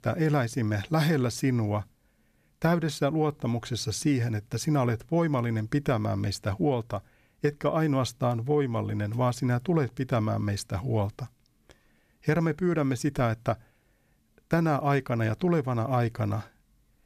eläisimme lähellä sinua, täydessä luottamuksessa siihen, että sinä olet voimallinen pitämään meistä huolta, etkä ainoastaan voimallinen, vaan sinä tulet pitämään meistä huolta. Herra, me pyydämme sitä, että tänä aikana ja tulevana aikana